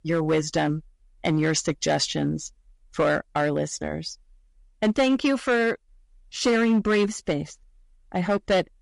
your wisdom and your suggestions for our listeners. And thank you for. Sharing brave space. I hope that